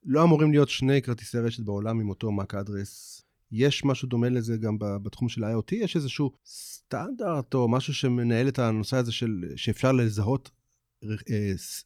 לא אמורים להיות שני כרטיסי רשת בעולם עם אותו Mac Address. יש משהו דומה לזה גם בתחום של iot יש איזשהו סטנדרט או משהו שמנהל את הנושא הזה של, שאפשר לזהות uh,